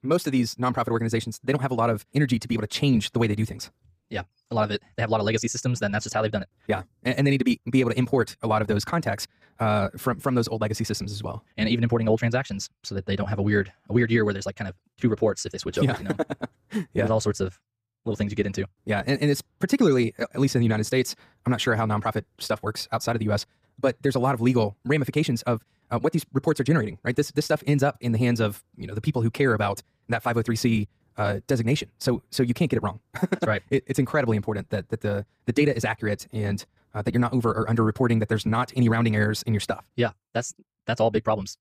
most of these nonprofit organizations, they don't have a lot of energy to be able to change the way they do things. Yeah, a lot of it they have a lot of legacy systems then that's just how they've done it. Yeah. And, and they need to be be able to import a lot of those contacts uh, from from those old legacy systems as well. And even importing old transactions so that they don't have a weird a weird year where there's like kind of two reports if they switch over, yeah. you know. yeah. There's all sorts of little things you get into. Yeah, and and it's particularly at least in the United States, I'm not sure how nonprofit Stuff works outside of the U.S., but there's a lot of legal ramifications of uh, what these reports are generating. Right? This this stuff ends up in the hands of you know the people who care about that 503c uh, designation. So so you can't get it wrong. That's right. it, it's incredibly important that that the the data is accurate and uh, that you're not over or under reporting. That there's not any rounding errors in your stuff. Yeah, that's. That's all big problems.